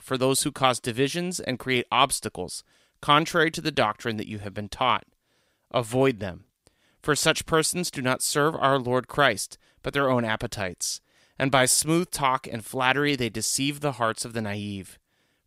for those who cause divisions and create obstacles, contrary to the doctrine that you have been taught. Avoid them, for such persons do not serve our Lord Christ, but their own appetites, and by smooth talk and flattery they deceive the hearts of the naive.